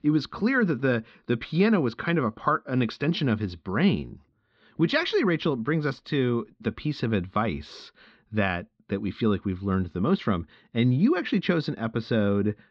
it was clear that the the piano was kind of a part an extension of his brain which actually rachel brings us to the piece of advice that that we feel like we've learned the most from and you actually chose an episode